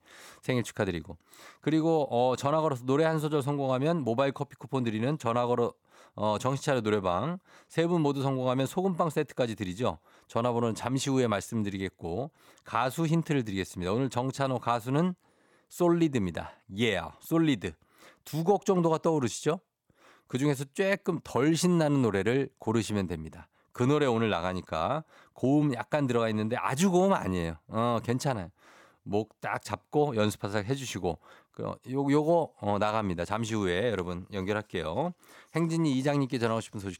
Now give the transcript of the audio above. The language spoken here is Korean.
생일 축하드리고 그리고 어, 전화 걸어서 노래 한 소절 성공하면 모바일 커피 쿠폰 드리는 전화 걸어 어, 정신 차려 노래방 세분 모두 성공하면 소금빵 세트까지 드리죠 전화번호는 잠시 후에 말씀드리겠고 가수 힌트를 드리겠습니다 오늘 정찬호 가수는 솔리드입니다 예야, 솔리드 두곡 정도가 떠오르시죠? 그 중에서 조금 덜 신나는 노래를 고르시면 됩니다. 그 노래 오늘 나가니까 고음 약간 들어가 있는데 아주 고음 아니에요. 어, 괜찮아요. 목딱 잡고 연습하자 해주시고, 요, 요거, 어, 나갑니다. 잠시 후에 여러분 연결할게요. 행진이 이장님께 전하고 싶은